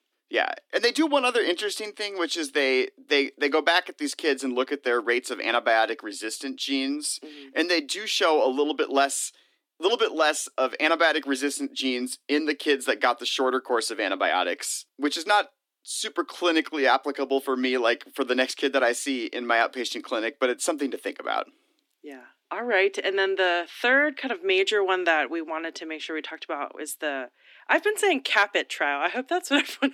yeah. And they do one other interesting thing, which is they they they go back at these kids and look at their rates of antibiotic resistant genes. Mm-hmm. And they do show a little bit less. A little bit less of antibiotic resistant genes in the kids that got the shorter course of antibiotics, which is not super clinically applicable for me, like for the next kid that I see in my outpatient clinic, but it's something to think about. Yeah. All right. And then the third kind of major one that we wanted to make sure we talked about was the, I've been saying cap it trial. I hope that's what